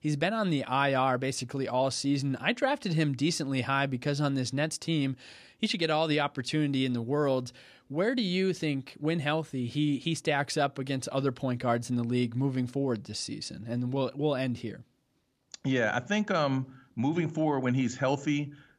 he's been on the IR basically all season. I drafted him decently high because on this Nets team, he should get all the opportunity in the world. Where do you think, when healthy, he, he stacks up against other point guards in the league moving forward this season? And we'll we'll end here. Yeah, I think um moving forward when he's healthy,